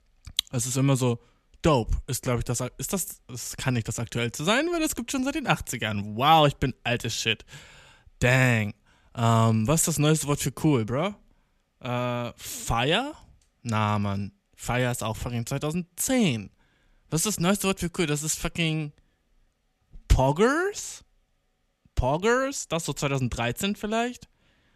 Es ist immer so dope, ist glaube ich, das ist das kann nicht das aktuell sein, weil es gibt schon seit den 80ern. Wow, ich bin altes shit. Dang. Ähm um, was ist das neueste Wort für cool, Bro? Uh, fire? Na, man, Fire ist auch vorhin 2010. Was ist das neueste Wort für cool? Das ist fucking. Poggers? Poggers? Das so 2013 vielleicht?